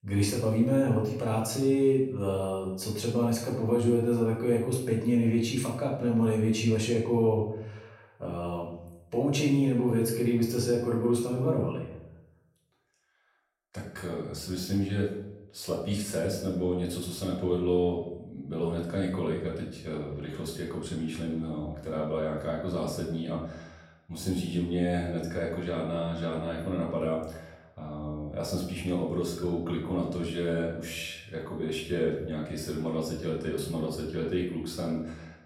Když se bavíme o té práci, co třeba dneska považujete za takový jako zpětně největší fuck up, nebo největší vaše jako poučení nebo věc, který byste se jako do budoucna vyvarovali? Tak já si myslím, že slepých cest nebo něco, co se nepovedlo, bylo hnedka několik a teď v rychlosti jako přemýšlím, která byla nějaká jako zásadní a musím říct, že mě hnedka jako žádná žádná jako nenapadá já jsem spíš měl obrovskou kliku na to, že už jakoby ještě nějaký 27 letý, 28 letý kluk jsem